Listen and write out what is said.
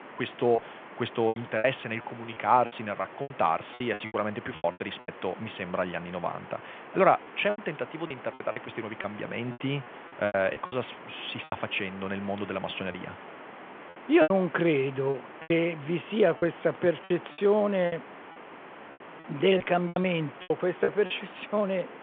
questo, questo interesse nel comunicarsi, nel raccontarsi è sicuramente più forte rispetto, mi sembra, agli anni 90. Allora c'è un tentativo di interpretare questi nuovi cambiamenti? Eh, e cosa s- si sta facendo nel mondo della massoneria? Io non credo che vi sia questa percezione del cambiamento, questa percezione.